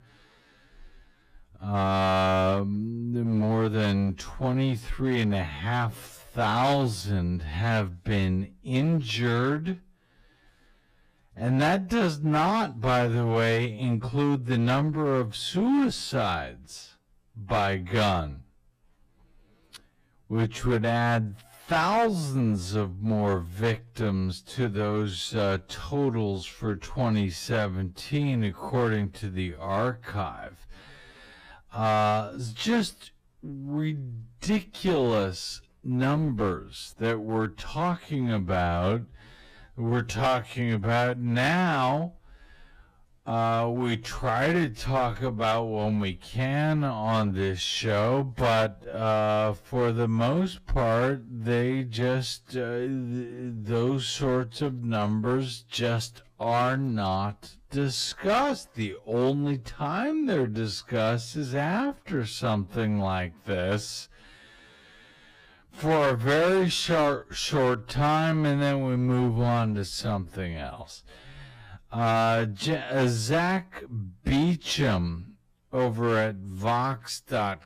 Uh, more than twenty-three and a half thousand have been injured. And that does not, by the way, include the number of suicides by gun, which would add thousands of more victims to those uh, totals for 2017, according to the archive. Uh, just ridiculous numbers that we're talking about. We're talking about now. Uh, we try to talk about when we can on this show, but uh, for the most part, they just uh, th- those sorts of numbers just are not discussed. The only time they're discussed is after something like this. For a very short, short time, and then we move on to something else. Uh, Zach Beecham over at